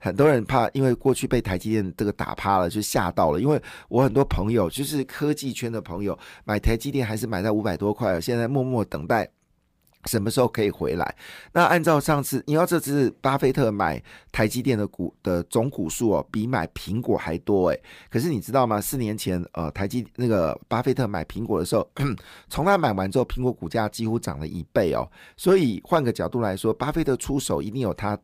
很多人怕，因为过去被台积电这个打趴了就吓到了。因为我很多朋友就是科技圈的朋友，买台积电还是买在五百多块，现在默默等待。什么时候可以回来？那按照上次，你要这次巴菲特买台积电的股的总股数哦，比买苹果还多诶，可是你知道吗？四年前，呃，台积那个巴菲特买苹果的时候，咳从他买完之后，苹果股价几乎涨了一倍哦。所以换个角度来说，巴菲特出手一定有他